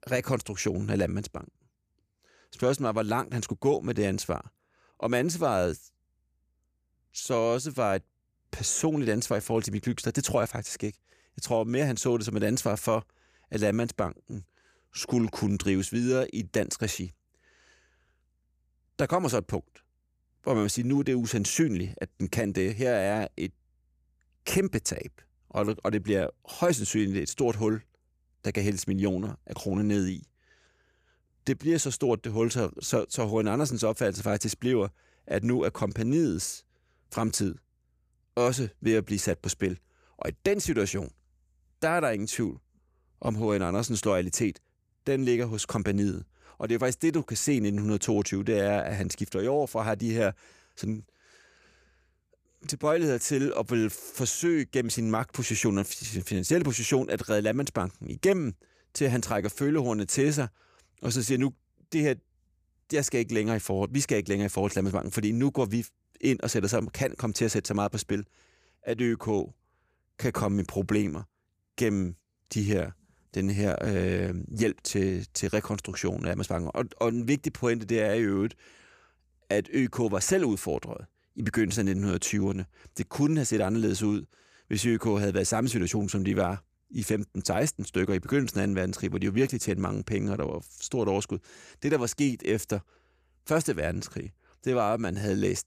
rekonstruktionen af Landmandsbanken. Spørgsmålet var, hvor langt han skulle gå med det ansvar. Om ansvaret så også var et personligt ansvar i forhold til Mikkel Lykstad, det tror jeg faktisk ikke. Jeg tror mere, han så det som et ansvar for, at landmandsbanken skulle kunne drives videre i dansk regi. Der kommer så et punkt, hvor man vil sige, at nu er det usandsynligt, at den kan det. Her er et kæmpe tab, og det bliver højst sandsynligt et stort hul, der kan hældes millioner af kroner ned i det bliver så stort, det hul, så, så, H.N. Andersens opfattelse faktisk bliver, at nu er kompaniets fremtid også ved at blive sat på spil. Og i den situation, der er der ingen tvivl om H.N. Andersens loyalitet. Den ligger hos kompaniet. Og det er faktisk det, du kan se i 1922, det er, at han skifter i år for at have de her sådan, tilbøjeligheder til at vil forsøge gennem sin magtposition og sin finansielle position at redde Landmandsbanken igennem, til at han trækker følehornene til sig, og så siger jeg nu, det her, jeg skal ikke længere i forhold, vi skal ikke længere i forhold til fordi nu går vi ind og sætter sig, kan komme til at sætte så meget på spil, at ØK kan komme i problemer gennem de her, den her øh, hjælp til, til rekonstruktionen af Landmarksbanken. Og, og en vigtig pointe, det er i øvrigt, at ØK var selv udfordret i begyndelsen af 1920'erne. Det kunne have set anderledes ud, hvis ØK havde været i samme situation, som de var i 15-16 stykker i begyndelsen af 2. verdenskrig, hvor de jo virkelig tjente mange penge, og der var stort overskud. Det, der var sket efter 1. verdenskrig, det var, at man havde læst